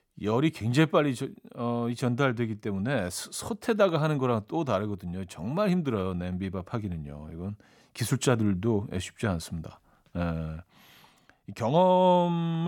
열이 굉장히 빨리 저, 어, 전달되기 때문에 소, 솥에다가 하는 거랑 또 다르거든요. 정말 힘들어요 냄비밥 하기는요. 이건 기술자들도 쉽지 않습니다. 에,